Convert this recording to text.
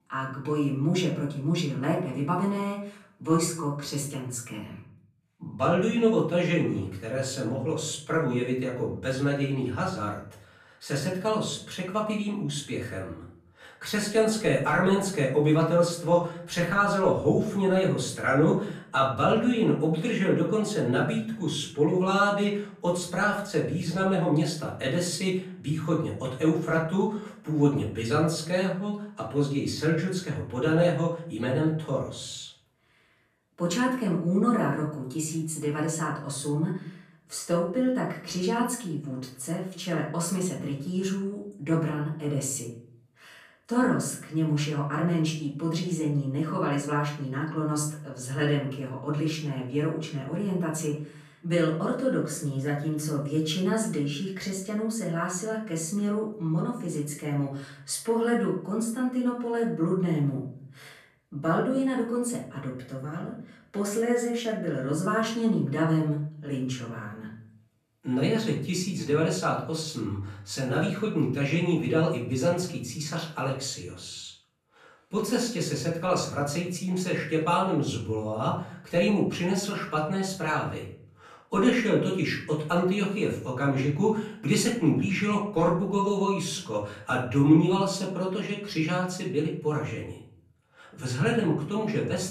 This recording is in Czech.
a k boji muže proti muži lépe vybavené vojsko křesťanské. Balduinovo tažení, které se mohlo zprvu jevit jako beznadějný hazard, se setkalo s překvapivým úspěchem. Křesťanské arménské obyvatelstvo přecházelo houfně na jeho stranu, a Balduin obdržel dokonce nabídku spoluvlády od správce významného města Edesy východně od Eufratu, původně byzantského a později selžudského podaného jménem Toros. Počátkem února roku 1098 vstoupil tak křižácký vůdce v čele 800 rytířů Dobran Edesy. Toros, k němuž jeho arménští podřízení nechovali zvláštní náklonost vzhledem k jeho odlišné věroučné orientaci, byl ortodoxní, zatímco většina zdejších křesťanů se hlásila ke směru monofyzickému, z pohledu Konstantinopole bludnému. Balduina dokonce adoptoval, posléze však byl rozvášněným davem linčován na jaře 1098 se na východní tažení vydal i byzantský císař Alexios. Po cestě se setkal s vracejícím se Štěpánem z Bloa, který mu přinesl špatné zprávy. Odešel totiž od Antiochie v okamžiku, kdy se k ní blížilo Korbugovo vojsko a domníval se proto, že křižáci byli poraženi. Vzhledem k tomu, že ve